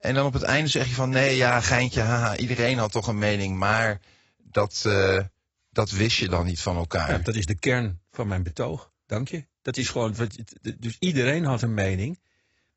En dan op het einde zeg je van, nee, ja, geintje, haha, iedereen had toch een mening. Maar dat, uh, dat wist je dan niet van elkaar. Ja, dat is de kern van mijn betoog, dank je. Dat is gewoon, dus iedereen had een mening.